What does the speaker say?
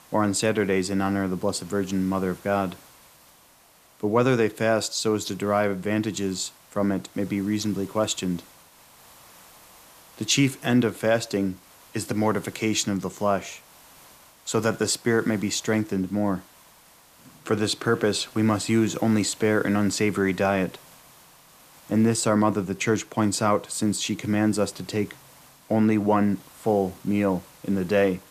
or on Saturdays in honour of the Blessed Virgin, Mother of God. But whether they fast so as to derive advantages from it may be reasonably questioned. The chief end of fasting. Is the mortification of the flesh, so that the spirit may be strengthened more. For this purpose, we must use only spare and unsavory diet. And this our mother, the Church, points out since she commands us to take only one full meal in the day,